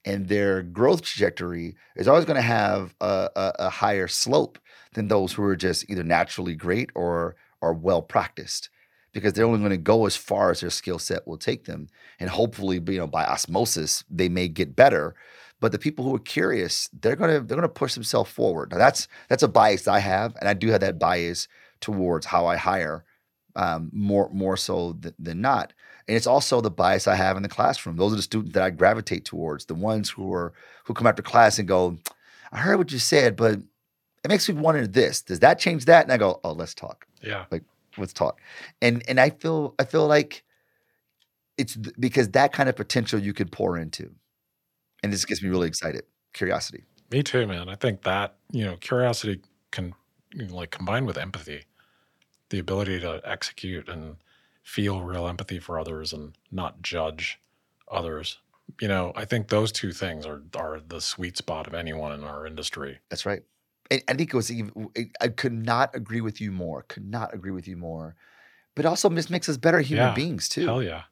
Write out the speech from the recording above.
and their growth trajectory is always going to have a, a, a higher slope than those who are just either naturally great or are well practiced, because they're only going to go as far as their skill set will take them, and hopefully, you know, by osmosis, they may get better. But the people who are curious, they're gonna they're going push themselves forward. Now that's that's a bias I have, and I do have that bias towards how I hire um, more more so th- than not. And it's also the bias I have in the classroom. Those are the students that I gravitate towards, the ones who are who come after class and go, I heard what you said, but it makes me wonder this. Does that change that? And I go, Oh, let's talk. Yeah. Like let's talk. And and I feel, I feel like it's th- because that kind of potential you could pour into. And this gets me really excited. Curiosity. Me too, man. I think that you know curiosity can like combine with empathy, the ability to execute and feel real empathy for others and not judge others. You know, I think those two things are are the sweet spot of anyone in our industry. That's right. I, I think it was. I could not agree with you more. Could not agree with you more. But also mis- makes us better human yeah. beings too. Hell yeah.